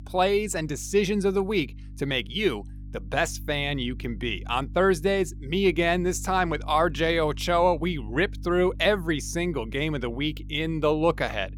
plays, and decisions of the week to make you. The best fan you can be. On Thursdays, me again, this time with RJ Ochoa, we rip through every single game of the week in the look ahead.